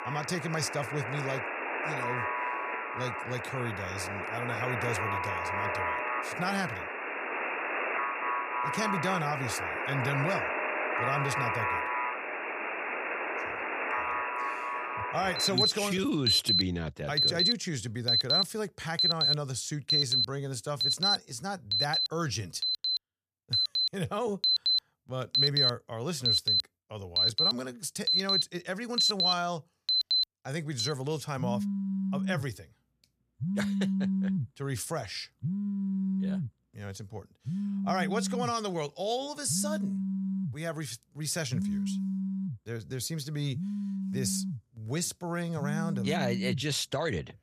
I'm not taking my stuff with me like you know, like like Curry does, and I don't know how he does what he does. I'm not doing it. It's not happening. It can be done, obviously, and done well, but I'm just not that good. So there you go. All right. So, you what's going? I choose to be not that I, good. I do choose to be that good. I don't feel like packing on another suitcase and bringing the stuff. It's not. It's not that urgent, you know. But maybe our, our listeners think otherwise. But I'm gonna. You know, it's it, every once in a while. I think we deserve a little time off of everything to refresh. Yeah. You know, it's important. All right. What's going on in the world? All of a sudden, we have re- recession fears. There's there seems to be this whispering around of, yeah it just started